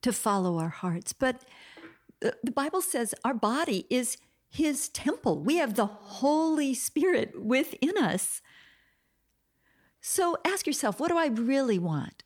to follow our hearts. But the Bible says our body is. His temple. We have the Holy Spirit within us. So ask yourself, what do I really want?